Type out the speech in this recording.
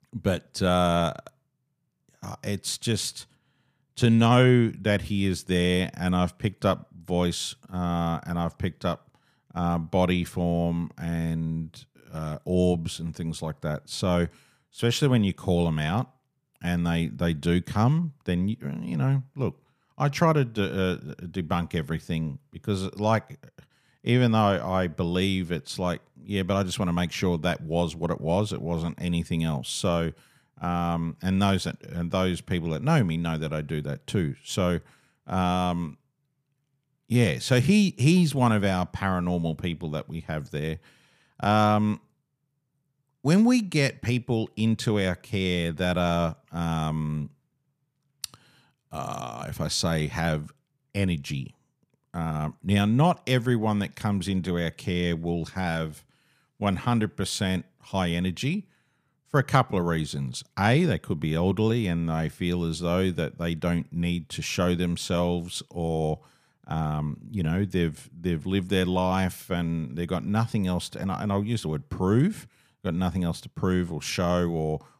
but uh, it's just to know that he is there, and I've picked up. Voice, uh, and I've picked up uh, body form and uh, orbs and things like that. So, especially when you call them out and they they do come, then you you know, look. I try to de- uh, debunk everything because, like, even though I believe it's like, yeah, but I just want to make sure that was what it was. It wasn't anything else. So, um, and those and those people that know me know that I do that too. So. Um, yeah so he, he's one of our paranormal people that we have there um, when we get people into our care that are um, uh, if i say have energy uh, now not everyone that comes into our care will have 100% high energy for a couple of reasons a they could be elderly and they feel as though that they don't need to show themselves or um, you know they've they've lived their life and they've got nothing else to, and I, and I'll use the word prove got nothing else to prove or show or